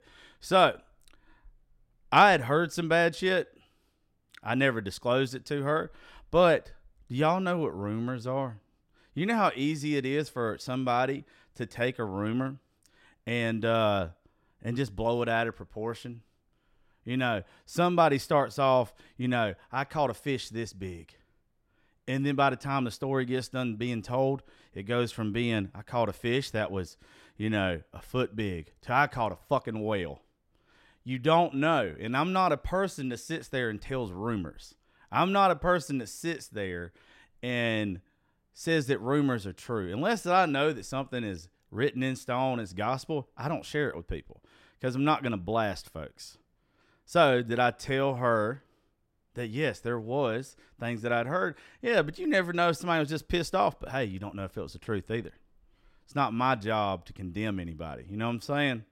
So I had heard some bad shit. I never disclosed it to her, but do y'all know what rumors are? You know how easy it is for somebody to take a rumor and uh and just blow it out of proportion? You know, somebody starts off, you know, I caught a fish this big. And then by the time the story gets done being told, it goes from being, I caught a fish that was, you know, a foot big to I caught a fucking whale. You don't know. And I'm not a person that sits there and tells rumors. I'm not a person that sits there and says that rumors are true. Unless I know that something is written in stone as gospel, I don't share it with people because I'm not going to blast folks. So did I tell her that yes, there was things that I'd heard. Yeah, but you never know if somebody was just pissed off, but hey, you don't know if it was the truth either. It's not my job to condemn anybody. You know what I'm saying?